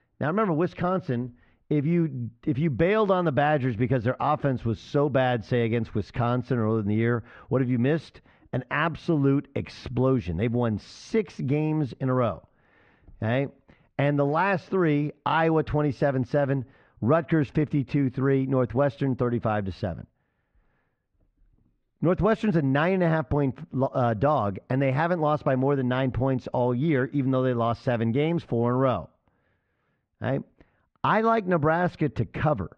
now remember wisconsin if you if you bailed on the Badgers because their offense was so bad, say against Wisconsin earlier in the year, what have you missed? An absolute explosion! They've won six games in a row, right? And the last three: Iowa twenty-seven-seven, Rutgers fifty-two-three, Northwestern thirty-five seven. Northwestern's a nine and a half point uh, dog, and they haven't lost by more than nine points all year, even though they lost seven games four in a row, right? I like Nebraska to cover.